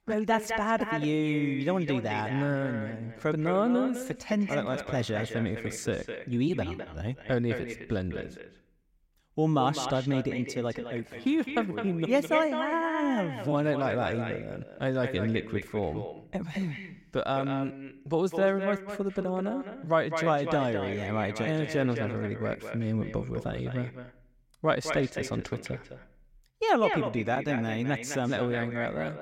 No, that's bad for you. You don't want to do that. No, no. For but bananas? For tenders, pleasure. I don't like pleasure. Bananas, they make you feel sick. You eat a banana, though. Only if it's blended. Or mushed. I've made it into like an oatmeal. You have? For, not... Yes, I have. Well, I don't like that either, then. I like it in liquid form. but um, what was their advice for the banana? Write a, gen- write a diary. Yeah, write a journal. Yeah, a journals never really worked for me. I wouldn't bother with that either. Write a status on Twitter. Yeah, a lot of people do that, don't they? And That's um, let all your anger out there,